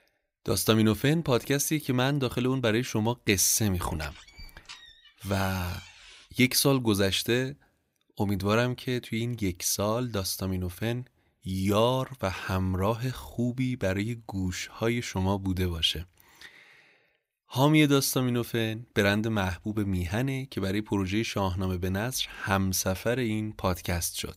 داستامینوفن پادکستی که من داخل اون برای شما قصه میخونم و یک سال گذشته امیدوارم که توی این یک سال داستامینوفن یار و همراه خوبی برای گوش‌های شما بوده باشه حامی داستامینوفن برند محبوب میهنه که برای پروژه شاهنامه به نصر همسفر این پادکست